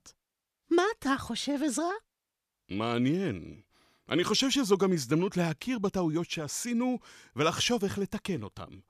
מה אתה חושב, עזרא? מעניין. אני חושב שזו גם הזדמנות להכיר בטעויות שעשינו ולחשוב איך לתקן אותן.